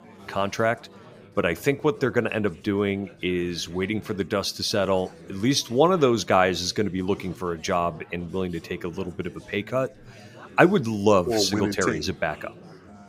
contract, but I think what they're going to end up doing is waiting for the dust to settle. At least one of those guys is going to be looking for a job and willing to take a little bit of a pay cut. I would love well, we Singletary as a backup.